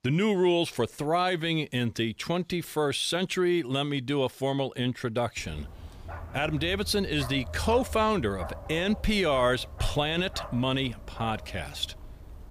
The New Rules for Thriving in the 21st Century." Let me do a formal introduction. Adam Davidson is the co founder of NPR's Planet Money podcast,